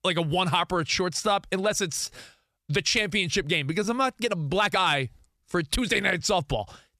like a one hopper at shortstop, unless it's the championship game. Because I'm not getting a black eye for Tuesday night softball.